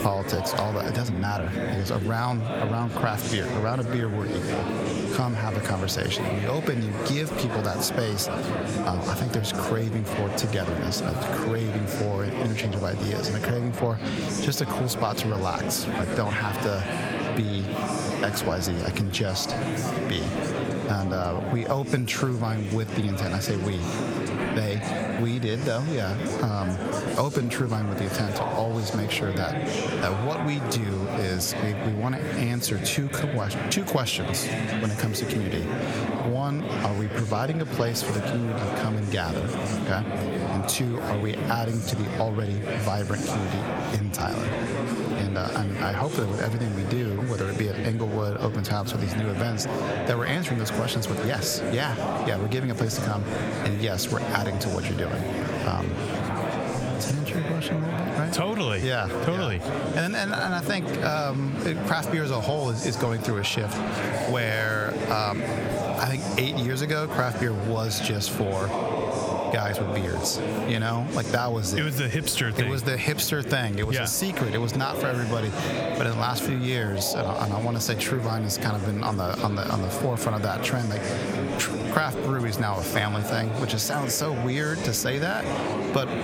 politics all that it doesn't matter because around, around craft beer around a beer we're equal come have a conversation and you open you give people that space uh, i think there's craving for togetherness and a craving for an interchange of ideas and a craving for just a cool spot to relax like right? don't have to be xyz i can just be. And uh, we open Truevine with the intent. And I say we, they, we did though. Yeah. Um, open Truevine with the intent to always make sure that, that what we do is we, we want to answer two, co- two questions when it comes to community. One, are we providing a place for the community to come and gather? Okay. And two, are we adding to the already vibrant community in Tyler? And, uh, and I hope that with everything we do, whether it be at Englewood, Open Tops, or these new events, that we're answering those questions with yes, yeah, yeah, we're giving a place to come. And yes, we're adding to what you're doing. Um, does that answer your question a little bit, right? Totally. Yeah. Totally. Yeah. And, and and I think um, craft beer as a whole is, is going through a shift where um, I think eight years ago, craft beer was just for guys with beards. You know, like that was, it It was the hipster it thing. It was the hipster thing. It was yeah. a secret. It was not for everybody, but in the last few years, and I, and I want to say True Vine has kind of been on the, on the, on the forefront of that trend, like craft brewery is now a family thing, which is, sounds so weird to say that, but